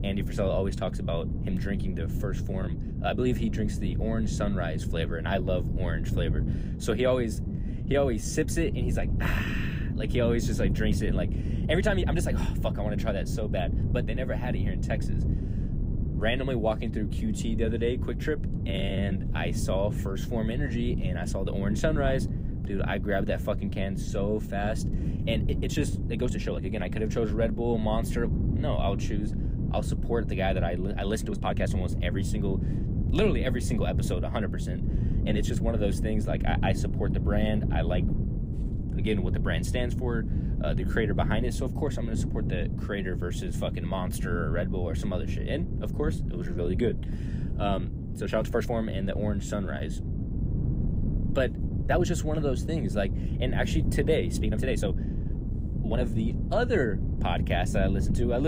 Andy Frisella always talks about him drinking the first form. I believe he drinks the orange sunrise flavor and I love orange flavor. So he always he always sips it and he's like, ah, like, he always just like drinks it. And like every time he, I'm just like, oh, fuck, I want to try that so bad. But they never had it here in Texas randomly walking through qt the other day quick trip and i saw first form energy and i saw the orange sunrise dude i grabbed that fucking can so fast and it, it's just it goes to show like again i could have chose red bull monster no i'll choose i'll support the guy that I, li- I listen to his podcast almost every single literally every single episode 100% and it's just one of those things like i, I support the brand i like again what the brand stands for uh, the creator behind it so of course i'm going to support the creator versus fucking monster or red bull or some other shit and of course it was really good um, so shout out to first form and the orange sunrise but that was just one of those things like and actually today speaking of today so one of the other podcasts that I listen to... I